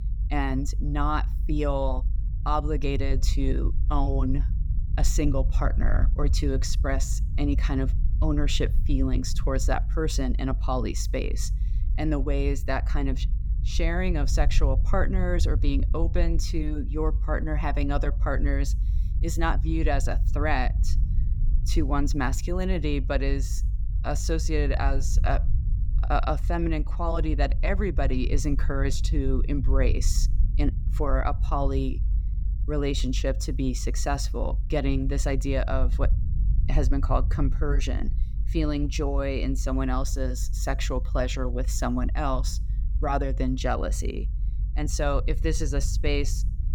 and not feel obligated to own a single partner or to express any kind of ownership feelings towards that person in a poly space. And the ways that kind of sharing of sexual partners or being open to your partner having other partners is not viewed as a threat to one's masculinity, but is associated as a a feminine quality that everybody is encouraged to embrace in for a poly relationship to be successful getting this idea of what has been called compersion feeling joy in someone else's sexual pleasure with someone else rather than jealousy and so if this is a space